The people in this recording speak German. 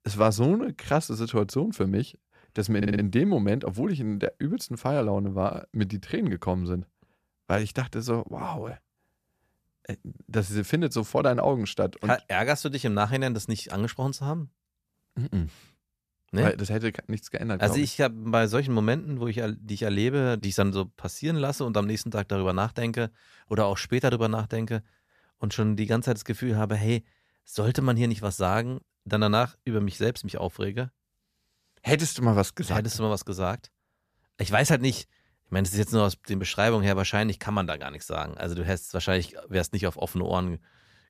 es war so eine krasse Situation für mich, dass mir in dem Moment, obwohl ich in der übelsten Feierlaune war, mit die Tränen gekommen sind. Weil ich dachte so, wow! Das findet so vor deinen Augen statt. Und Ärgerst du dich im Nachhinein, das nicht angesprochen zu haben? Nee. Weil das hätte nichts geändert. Also ich, ich habe bei solchen Momenten, wo ich, die ich erlebe, die ich dann so passieren lasse und am nächsten Tag darüber nachdenke oder auch später darüber nachdenke und schon die ganze Zeit das Gefühl habe, hey, sollte man hier nicht was sagen, dann danach über mich selbst mich aufrege? Hättest du mal was gesagt? Hättest du mal was gesagt? Ich weiß halt nicht. Ich meine, es ist jetzt nur aus den Beschreibungen her wahrscheinlich, kann man da gar nichts sagen. Also, du hättest wahrscheinlich wärst nicht auf offene Ohren